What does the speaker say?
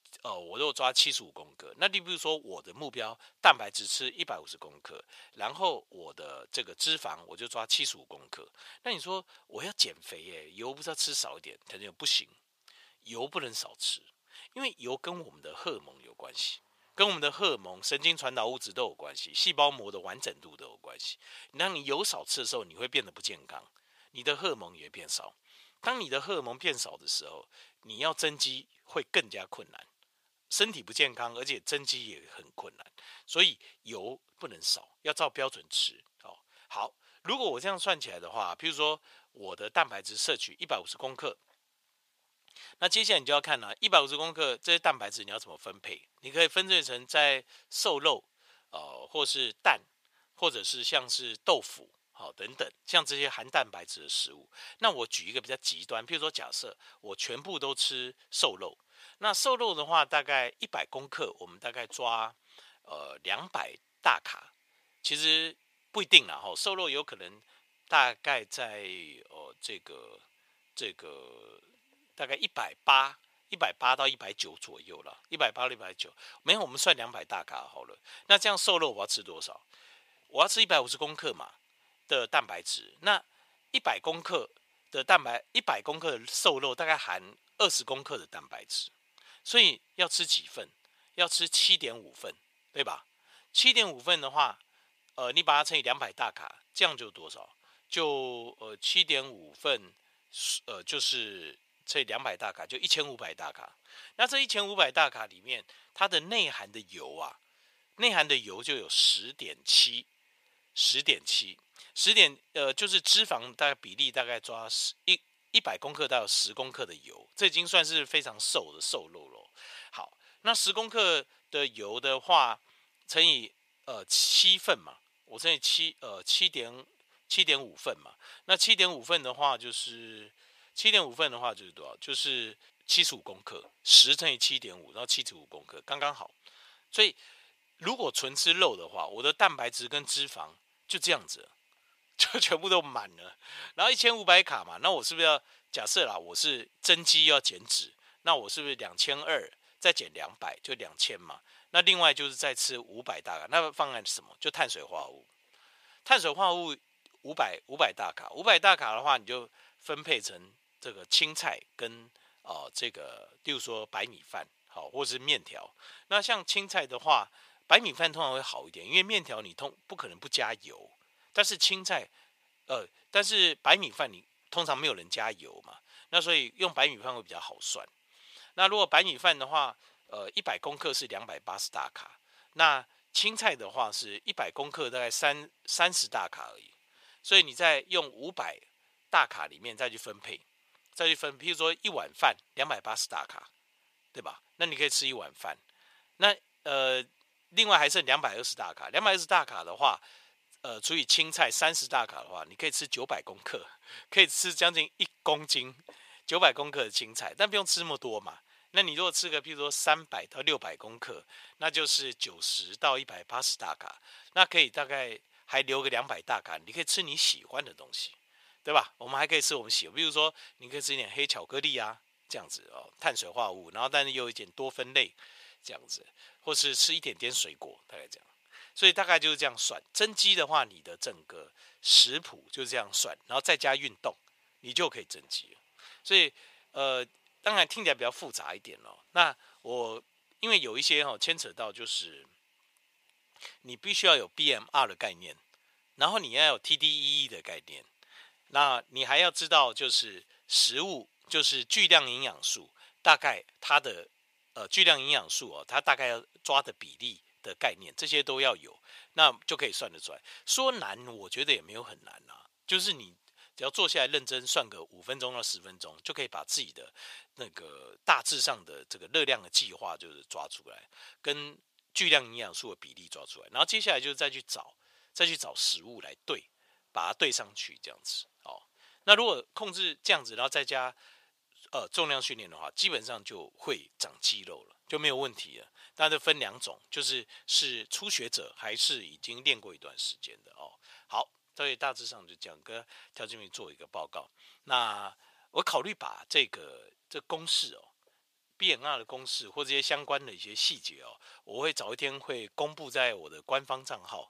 呃，我如果抓七十五公克，那你比如说我的目标蛋白质吃一百五十公克，然后我的这个脂肪我就抓七十五公克。那你说我要减肥耶、欸，油不知道吃少一点？肯定不行，油不能少吃，因为油跟我们的荷尔蒙有关系，跟我们的荷尔蒙、神经传导物质都有关系，细胞膜的完整度都有关系。当你油少吃的时候，你会变得不健康，你的荷尔蒙也变少。当你的荷尔蒙变少的时候，你要增肌会更加困难，身体不健康，而且增肌也很困难，所以油不能少，要照标准吃哦。好，如果我这样算起来的话，比如说我的蛋白质摄取一百五十公克，那接下来你就要看了一百五十公克这些蛋白质你要怎么分配？你可以分配成在瘦肉，哦、呃，或是蛋，或者是像是豆腐。好，等等，像这些含蛋白质的食物。那我举一个比较极端，譬如说，假设我全部都吃瘦肉，那瘦肉的话，大概一百公克，我们大概抓，呃，两百大卡。其实不一定了哈，瘦肉有可能大概在呃这个这个大概一百八，一百八到一百九左右了，一百八到一百九，没有，我们算两百大卡好了。那这样瘦肉我要吃多少？我要吃一百五十公克嘛。的蛋白质，那一百克的蛋白，一百克的瘦肉大概含二十克的蛋白质，所以要吃几份？要吃七点五份，对吧？七点五份的话，呃，你把它乘以两百大卡，这样就多少？就呃七点五份，呃，就是乘以两百大卡，就一千五百大卡。那这一千五百大卡里面，它的内含的油啊，内含的油就有十点七，十点七。十点，呃，就是脂肪大概比例大概抓一一百公克到十公克的油，这已经算是非常瘦的瘦肉咯。好，那十公克的油的话，乘以呃七份嘛，我乘以七呃七点七点五份嘛。那七点五份的话，就是七点五份的话就是多少？就是七十五公克，十乘以七点五，然后七十五公克，刚刚好。所以如果纯吃肉的话，我的蛋白质跟脂肪就这样子了。就全部都满了，然后一千五百卡嘛，那我是不是要假设啦？我是增肌要减脂，那我是不是两千二再减两百就两千嘛？那另外就是再吃五百大卡，那放是什么？就碳水化合物，碳水化合物五百五百大卡，五百大卡的话，你就分配成这个青菜跟哦、呃、这个，例如说白米饭好，或者是面条。那像青菜的话，白米饭通常会好一点，因为面条你通不可能不加油。但是青菜，呃，但是白米饭你通常没有人加油嘛，那所以用白米饭会比较好算。那如果白米饭的话，呃，一百公克是两百八十大卡，那青菜的话是一百公克大概三三十大卡而已。所以你再用五百大卡里面再去分配，再去分，譬如说一碗饭两百八十大卡，对吧？那你可以吃一碗饭，那呃，另外还剩两百二十大卡，两百二十大卡的话。呃，除以青菜三十大卡的话，你可以吃九百公克，可以吃将近一公斤，九百公克的青菜，但不用吃那么多嘛。那你如果吃个，比如说三百到六百公克，那就是九十到一百八十大卡，那可以大概还留个两百大卡，你可以吃你喜欢的东西，对吧？我们还可以吃我们喜，欢，比如说你可以吃一点黑巧克力啊，这样子哦，碳水化合物，然后但是又有一点多酚类，这样子，或是吃一点点水果，大概这样。所以大概就是这样算增肌的话，你的整个食谱就是这样算，然后再加运动，你就可以增肌了。所以呃，当然听起来比较复杂一点哦，那我因为有一些哈、哦、牵扯到就是你必须要有 BMR 的概念，然后你要有 TDEE 的概念，那你还要知道就是食物就是巨量营养素大概它的呃巨量营养素哦，它大概要抓的比例。的概念，这些都要有，那就可以算得出来。说难，我觉得也没有很难啊，就是你只要坐下来认真算个五分钟到十分钟，就可以把自己的那个大致上的这个热量的计划就是抓出来，跟巨量营养素的比例抓出来，然后接下来就是再去找，再去找食物来对，把它对上去，这样子哦。那如果控制这样子，然后再加呃重量训练的话，基本上就会长肌肉了，就没有问题了。那就分两种，就是是初学者还是已经练过一段时间的哦。好，所以大致上就讲跟调健平做一个报告。那我考虑把这个这個、公式哦、喔、b N r 的公式或者这些相关的一些细节哦，我会早一天会公布在我的官方账号